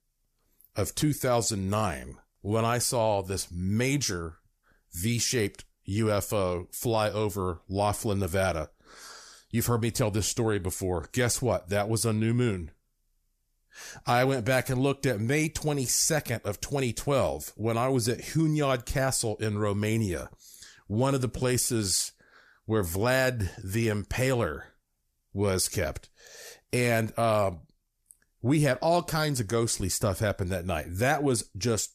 of 2009 when I saw this major V shaped UFO fly over Laughlin, Nevada. You've heard me tell this story before. Guess what? That was a new moon. I went back and looked at May twenty-second of twenty-twelve, when I was at Hunyad Castle in Romania, one of the places where Vlad the Impaler was kept, and uh, we had all kinds of ghostly stuff happen that night. That was just